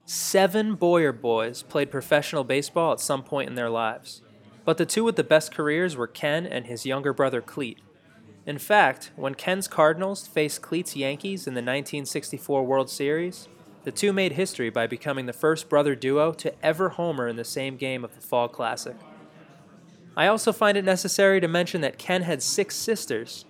Seven Boyer boys played professional baseball at some point in their lives, but the two with the best careers were Ken and his younger brother Cleet. In fact, when Ken's Cardinals faced Cleet's Yankees in the 1964 World Series, the two made history by becoming the first brother duo to ever homer in the same game of the Fall Classic. I also find it necessary to mention that Ken had six sisters.